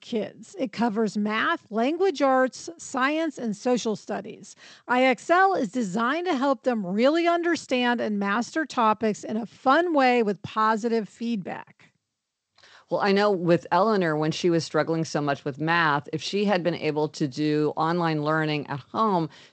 kids. It covers math, language arts, science, and social studies. IXL is designed to help them really understand and master topics in a fun way with positive feedback. Well, I know with Eleanor, when she was struggling so much with math, if she had been able to do online learning at home,